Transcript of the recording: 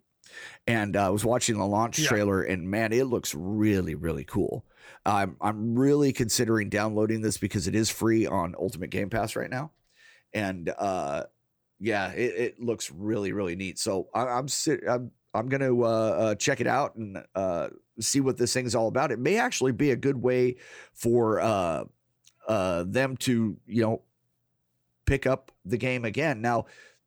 and uh, I was watching the launch trailer yeah. and man it looks really really cool i'm I'm really considering downloading this because it is free on ultimate game pass right now and uh, yeah it, it looks really really neat so I'm'm I'm, I'm gonna uh, check it out and uh, see what this thing's all about it may actually be a good way for uh, uh, them to you know pick up the game again now